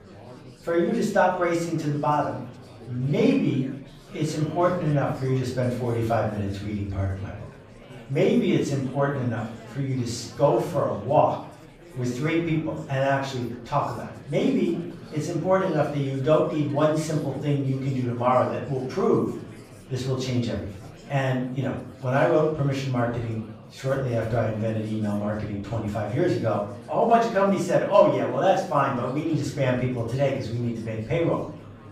for you to stop racing to the bottom, maybe it's important enough for you to spend 45 minutes reading part of my book. Maybe it's important enough for you to go for a walk with three people and actually talk about it. Maybe it's important enough that you don't need one simple thing you can do tomorrow that will prove this will change everything. And, you know, when I wrote permission marketing shortly after I invented email marketing 25 years ago, a whole bunch of companies said, Oh, yeah, well, that's fine, but we need to spam people today because we need to make payroll.